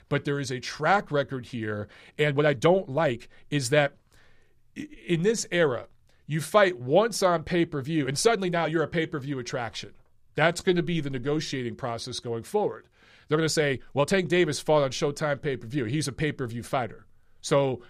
But there is a track record here. And what I don't like is that in this era, you fight once on pay per view, and suddenly now you're a pay per view attraction. That's going to be the negotiating process going forward. They're going to say, well, Tank Davis fought on Showtime pay per view. He's a pay per view fighter. So,